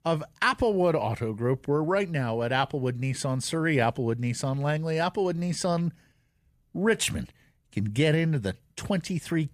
Of Applewood Auto Group. We're right now at Applewood Nissan Surrey, Applewood Nissan Langley, Applewood Nissan Richmond. You can get into the 23